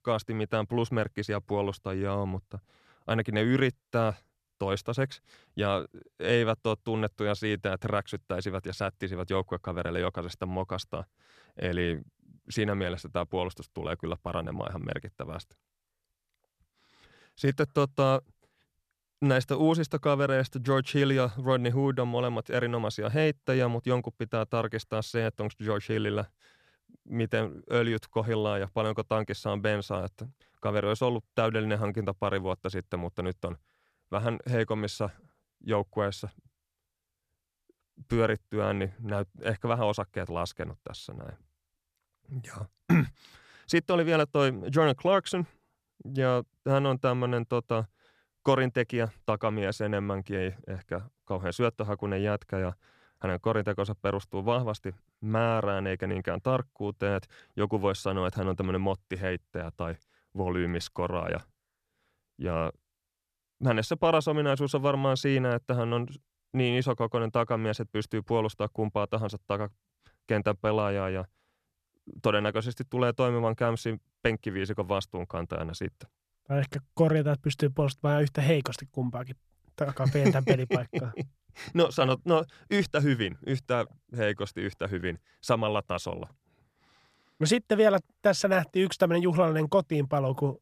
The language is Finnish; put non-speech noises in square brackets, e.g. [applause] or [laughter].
mitään plusmerkkisiä puolustajia on, mutta ainakin ne yrittää toistaiseksi ja eivät ole tunnettuja siitä, että räksyttäisivät ja sättisivät joukkuekavereille jokaisesta mokasta. Eli siinä mielessä tämä puolustus tulee kyllä paranemaan ihan merkittävästi. Sitten tota, näistä uusista kavereista George Hill ja Rodney Hood on molemmat erinomaisia heittäjiä, mutta jonkun pitää tarkistaa se, että onko George Hillillä miten öljyt kohillaan ja paljonko tankissa on bensaa. Että kaveri olisi ollut täydellinen hankinta pari vuotta sitten, mutta nyt on vähän heikommissa joukkueissa pyörittyä, niin näyt, ehkä vähän osakkeet laskenut tässä näin. Ja. Sitten oli vielä toi Jordan Clarkson, ja hän on tämmöinen tota, korintekijä, takamies enemmänkin, ei ehkä kauhean syöttöhakunen jätkä, ja hänen korintekonsa perustuu vahvasti määrään eikä niinkään tarkkuuteen. Että joku voi sanoa, että hän on tämmöinen mottiheittäjä tai volyymiskoraaja. Ja hänessä paras ominaisuus on varmaan siinä, että hän on niin isokokoinen takamies, että pystyy puolustamaan kumpaa tahansa takakentän pelaajaa ja todennäköisesti tulee toimimaan Kamsin penkkiviisikon vastuunkantajana sitten. Tai ehkä korjataan, että pystyy puolustamaan yhtä heikosti kumpaakin takakentän [hysy] pelipaikkaa. [hysy] no sanot, no yhtä hyvin, yhtä heikosti yhtä hyvin samalla tasolla. No sitten vielä tässä nähtiin yksi tämmöinen juhlallinen kotiinpalo, kun